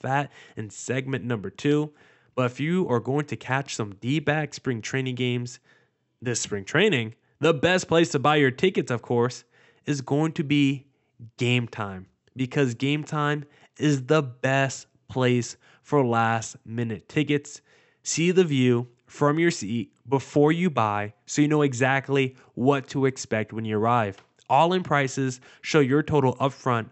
that in segment number 2. But if you are going to catch some D-back spring training games this spring training, the best place to buy your tickets, of course, is going to be game time because game time is the best place for last minute tickets. See the view from your seat before you buy so you know exactly what to expect when you arrive. All in prices show your total upfront